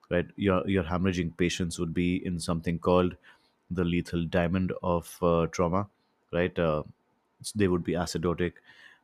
right? Your your hemorrhaging patients would be in something called the lethal diamond of uh, trauma, right? Uh, they would be acidotic.